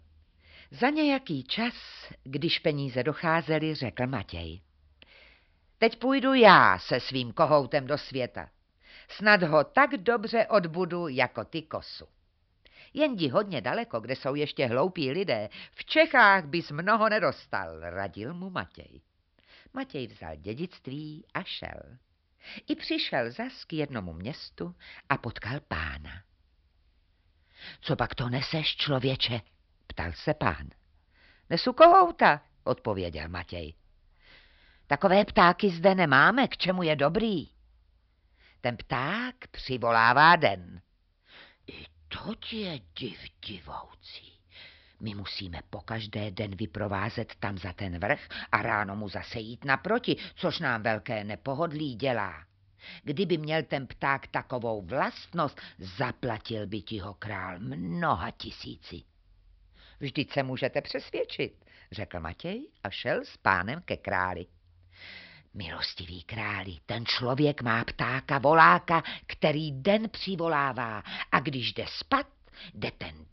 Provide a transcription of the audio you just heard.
Za nějaký čas, když peníze docházely, řekl Matěj. Teď půjdu já se svým kohoutem do světa. Snad ho tak dobře odbudu jako ty kosu. Jen di hodně daleko, kde jsou ještě hloupí lidé, v Čechách bys mnoho nedostal, radil mu Matěj. Matěj vzal dědictví a šel. I přišel zas k jednomu městu a potkal pána. Co pak to neseš, člověče, Ptal se pán. Nesu kohouta? Odpověděl Matěj. Takové ptáky zde nemáme, k čemu je dobrý? Ten pták přivolává den. I to ti je div divoucí. My musíme po každé den vyprovázet tam za ten vrch a ráno mu zase jít naproti, což nám velké nepohodlí dělá. Kdyby měl ten pták takovou vlastnost, zaplatil by ti ho král mnoha tisíci vždyť se můžete přesvědčit, řekl Matěj a šel s pánem ke králi. Milostivý králi, ten člověk má ptáka voláka, který den přivolává a když jde spat, jde ten